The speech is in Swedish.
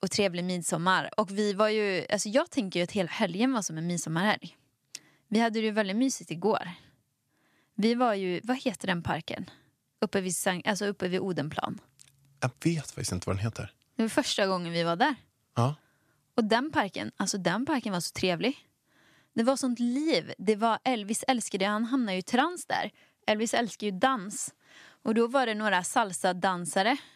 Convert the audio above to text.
och trevlig midsommar. Och vi var ju, alltså Jag tänker ju att hela helgen var som en midsommarhelg. Vi hade det ju väldigt mysigt igår. Vi var ju, vad heter den parken? Uppe vid, Säng, alltså uppe vid Odenplan. Jag vet faktiskt inte vad den heter. Det var första gången vi var där. Ja. Och den parken, alltså den parken var så trevlig. Det var sånt liv. det var Elvis älskade Han hamnade i trans där. Elvis älskade ju dans. Och Då var det några salsa-dansare.